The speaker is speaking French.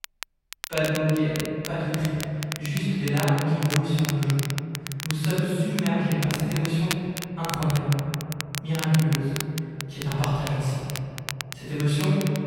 Pas de okay, pas de cris, juste des larmes qui roulent sur nos joues. Nous sommes submergés par cette émotion incroyable, miraculeuse, qui est un partage aussi. Cette émotion,